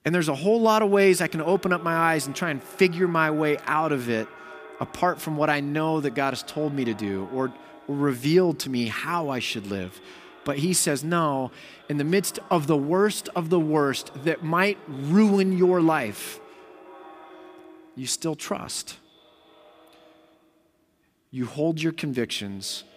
And there's a whole lot of ways I can open up my eyes and try and figure my way out of it. Apart from what I know that God has told me to do or revealed to me how I should live. But He says, no, in the midst of the worst of the worst that might ruin your life, you still trust. You hold your convictions